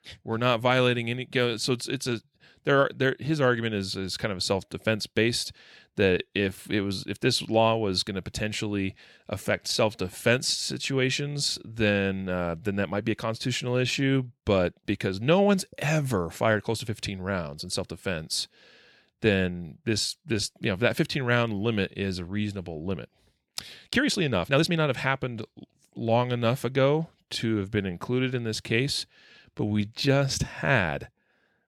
we're not violating any. So it's it's a. There are, there, his argument is, is kind of self-defense based. That if it was, if this law was going to potentially affect self-defense situations, then uh, then that might be a constitutional issue. But because no one's ever fired close to 15 rounds in self-defense, then this this you know that 15-round limit is a reasonable limit. Curiously enough, now this may not have happened long enough ago to have been included in this case, but we just had.